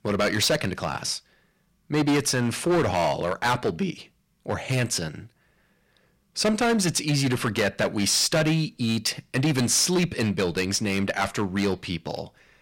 What about your second class? Maybe it's in Ford Hall or Appleby or Hanson. Sometimes it's easy to forget that we study, eat, and even sleep in buildings named after real people.